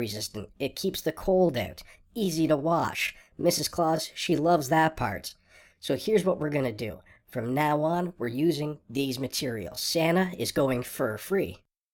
resistant, it keeps the cold out, easy to wash. Mrs Claus she loves that part so here's what we're going to do from now on we're using these materials santa is going for free